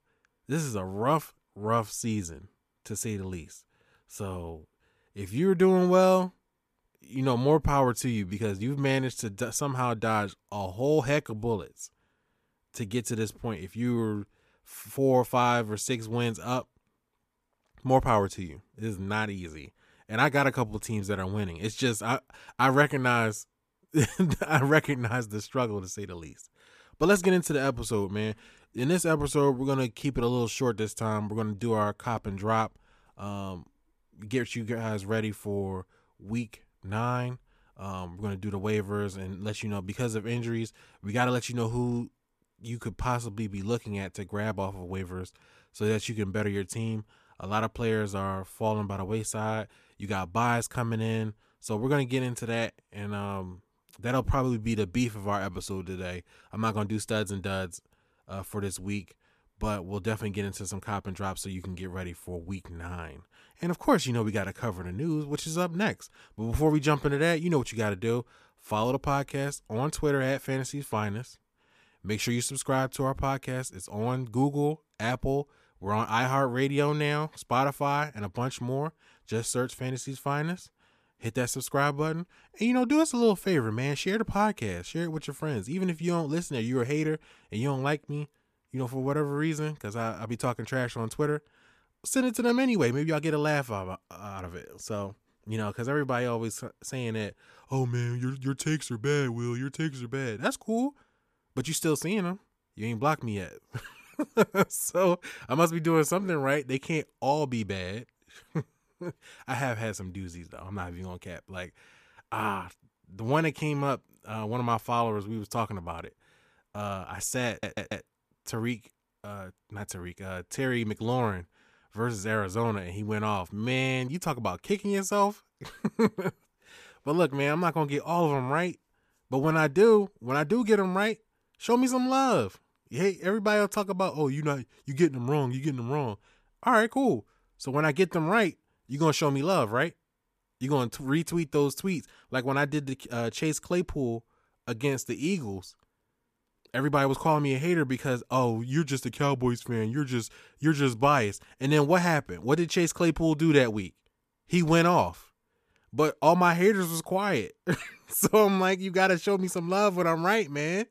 this is a rough rough season to say the least. So, if you're doing well, you know, more power to you because you've managed to do- somehow dodge a whole heck of bullets to get to this point. If you were 4 or 5 or 6 wins up, more power to you. It's not easy. And I got a couple of teams that are winning. It's just I I recognize I recognize the struggle to say the least. But let's get into the episode, man. In this episode, we're gonna keep it a little short this time. We're gonna do our cop and drop. Um get you guys ready for week nine. Um, we're gonna do the waivers and let you know because of injuries, we gotta let you know who you could possibly be looking at to grab off of waivers so that you can better your team. A lot of players are falling by the wayside. You got buys coming in. So we're gonna get into that and um That'll probably be the beef of our episode today. I'm not going to do studs and duds uh, for this week, but we'll definitely get into some cop and drop so you can get ready for week nine. And of course, you know, we got to cover the news, which is up next. But before we jump into that, you know what you got to do follow the podcast on Twitter at Fantasy's Finest. Make sure you subscribe to our podcast. It's on Google, Apple. We're on iHeartRadio now, Spotify, and a bunch more. Just search Fantasy's Finest hit that subscribe button and you know do us a little favor man share the podcast share it with your friends even if you don't listen or you're a hater and you don't like me you know for whatever reason because i'll be talking trash on twitter send it to them anyway maybe i'll get a laugh out, out of it so you know because everybody always saying that oh man your, your takes are bad will your takes are bad that's cool but you still seeing them you ain't blocked me yet so i must be doing something right they can't all be bad I have had some doozies though. I'm not even gonna cap like, ah, the one that came up, uh, one of my followers, we was talking about it. Uh, I sat Tariq, uh, not Tariq, uh, Terry McLaurin versus Arizona. And he went off, man, you talk about kicking yourself, but look, man, I'm not going to get all of them. Right. But when I do, when I do get them, right. Show me some love. Hey, everybody will talk about, Oh, you not you're getting them wrong. You're getting them wrong. All right, cool. So when I get them, right, you're going to show me love, right? You're going to retweet those tweets. Like when I did the uh, Chase Claypool against the Eagles, everybody was calling me a hater because, oh, you're just a Cowboys fan. You're just, you're just biased. And then what happened? What did Chase Claypool do that week? He went off, but all my haters was quiet. so I'm like, you got to show me some love when I'm right, man.